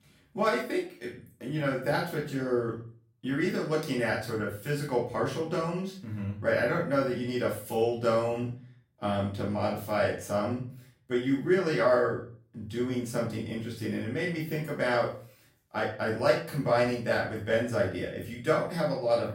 Well, I think you know that's what you're you're either looking at sort of physical partial domes, mm-hmm. right? I don't know that you need a full dome um, to modify it some, but you really are doing something interesting and it made me think about I, I like combining that with Ben's idea. if you don't have a lot of